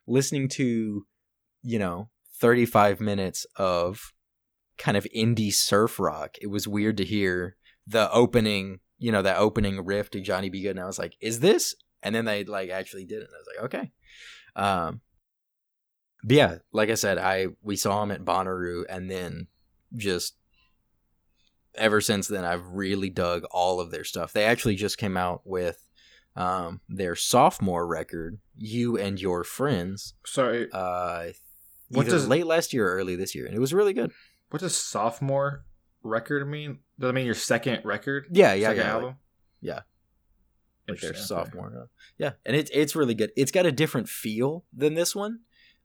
listening to you know thirty five minutes of kind of indie surf rock. it was weird to hear the opening. You Know that opening riff to Johnny Be Good, and I was like, Is this? and then they like actually did it, and I was like, Okay, um, but yeah, like I said, I we saw him at Bonnaroo. and then just ever since then, I've really dug all of their stuff. They actually just came out with um, their sophomore record, You and Your Friends. Sorry, uh, what does late last year or early this year? and it was really good. What does sophomore? Record? I mean, does that mean your second record? Yeah, yeah, second yeah. album. Like, yeah, like sophomore, yeah. yeah, and it's it's really good. It's got a different feel than this one.